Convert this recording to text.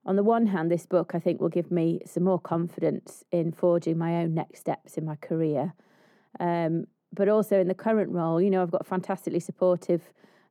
on the one hand, this book I think will give me some more confidence in forging my own next steps in my career. Um, but also in the current role, you know, I've got a fantastically supportive